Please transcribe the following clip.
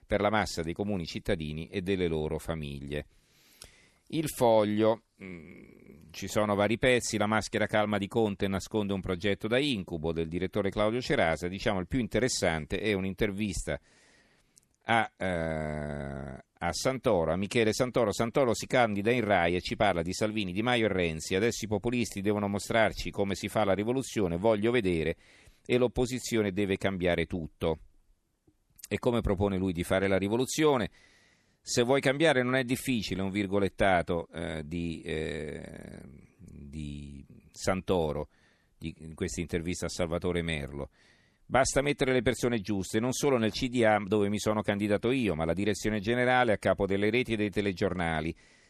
per la massa dei comuni cittadini e delle loro famiglie. Il foglio, ci sono vari pezzi, la maschera calma di Conte nasconde un progetto da incubo del direttore Claudio Cerasa, diciamo il più interessante è un'intervista a... Eh, a Santoro, a Michele Santoro, Santoro si candida in Rai e ci parla di Salvini, Di Maio e Renzi. Adesso i populisti devono mostrarci come si fa la rivoluzione. Voglio vedere e l'opposizione deve cambiare tutto. E come propone lui di fare la rivoluzione? Se vuoi cambiare, non è difficile. Un virgolettato eh, di, eh, di Santoro, di, in questa intervista a Salvatore Merlo. Basta mettere le persone giuste, non solo nel CDA dove mi sono candidato io, ma la direzione generale a capo delle reti e dei telegiornali.